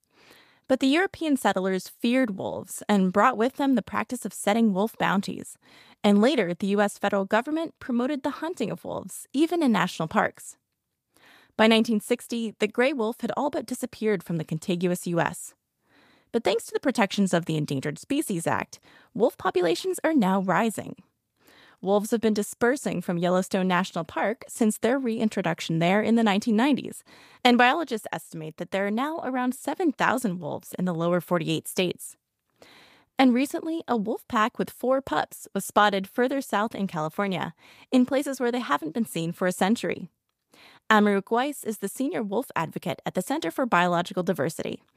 But the European settlers feared wolves and brought with them the practice of setting wolf bounties, and later the US federal government promoted the hunting of wolves, even in national parks. By 1960, the gray wolf had all but disappeared from the contiguous US. But thanks to the protections of the Endangered Species Act, wolf populations are now rising. Wolves have been dispersing from Yellowstone National Park since their reintroduction there in the 1990s, and biologists estimate that there are now around 7,000 wolves in the lower 48 states. And recently, a wolf pack with four pups was spotted further south in California, in places where they haven't been seen for a century. Amaruk Weiss is the senior wolf advocate at the Center for Biological Diversity.